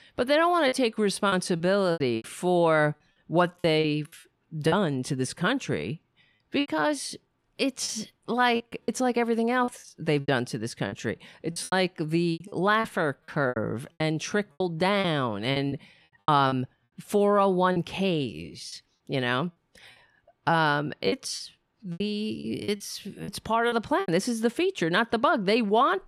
but they don't want to take responsibility for what they've done to this country, because it's like it's like everything else they've done to this country. It's like the Laffer curve and trickle down and four um, hundred one ks. You know, um, it's. The it's it's part of the plan. This is the feature, not the bug. They want